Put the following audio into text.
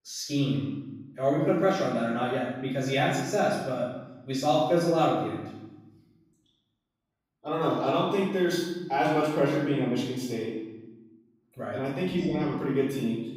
scheme? Are we putting pressure on that or not yet? Because he had success, but we saw it fizzle out at the end. I don't know. I don't think there's as much pressure being at Michigan State. Right, and I think he's yeah. gonna have a pretty good team,